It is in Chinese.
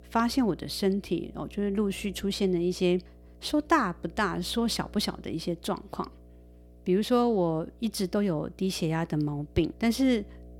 发现我的身体，哦、呃，就是陆续出现了一些。说大不大，说小不小的一些状况，比如说我一直都有低血压的毛病，但是